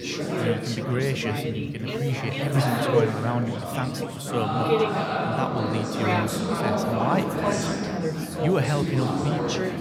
You know, you can be gracious and you can appreciate everything that's going on around you and be thankful for so much and that will lead to your own success. And likewise, you are helping other people